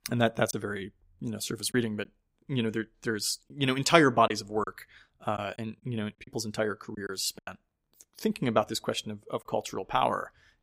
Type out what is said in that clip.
and that that's a very you know surface reading but you know, there, there's, you know, entire bodies of work, uh, and, you know, people's entire careers spent thinking about this question of, of cultural power.